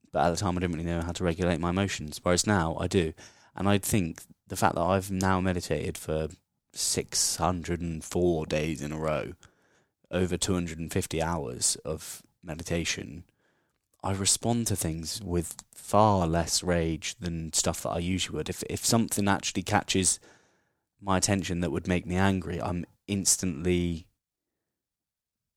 but at the time I didn't really know how to regulate my emotions. Whereas now I do. And I think the fact that I've now meditated for six hundred and four days in a row over two hundred and fifty hours of meditation, I respond to things with far less rage than stuff that I usually would. If if something actually catches my attention that would make me angry, I'm instantly